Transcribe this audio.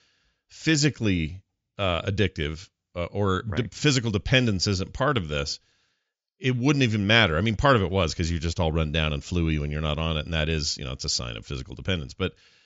physically uh addictive uh, or right. de- physical dependence isn't part of this it wouldn't even matter i mean part of it was because you're just all run down and fluey when you're not on it and that is you know it's a sign of physical dependence but